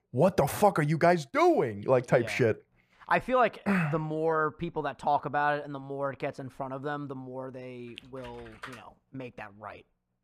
what the fuck are you guys doing? like type yeah. shit. I feel like the more people that talk about it and the more it gets in front of them, the more they will, you know, make that right.